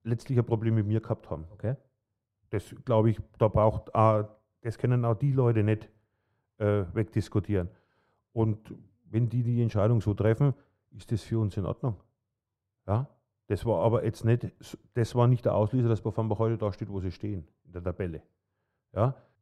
letztlich ein Probleme mit mir gehabt haben. Okay. Das glaube ich, da braucht das können auch die Leute nicht äh, wegdiskutieren. Und wenn die die Entscheidung so treffen, ist das für uns in Ordnung, ja? Das war aber jetzt nicht, das war nicht der Auslöser, dass von heute da steht, wo sie stehen, in der Tabelle. Ja?